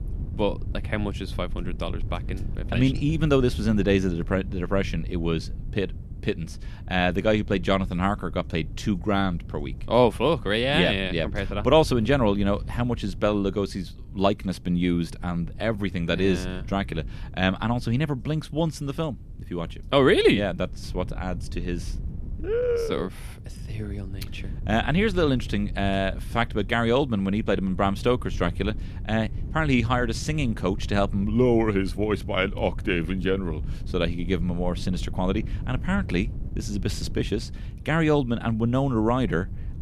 but, like, how much is $500 back in inflation? I mean, even though this was in the days of the, Depre- the Depression, it was pit- pittance. Uh, the guy who played Jonathan Harker got paid two grand per week. Oh, fuck, right, yeah. Yeah, yeah. yeah. Compared to that. But also, in general, you know, how much has Bela Lugosi's likeness been used and everything that yeah. is Dracula? Um, and also, he never blinks once in the film, if you watch it. Oh, really? Yeah, that's what adds to his... Sort of ethereal nature. Uh, and here's a little interesting uh, fact about Gary Oldman when he played him in Bram Stoker's Dracula. Uh, apparently, he hired a singing coach to help him lower his voice by an octave in general so that he could give him a more sinister quality. And apparently, this is a bit suspicious Gary Oldman and Winona Ryder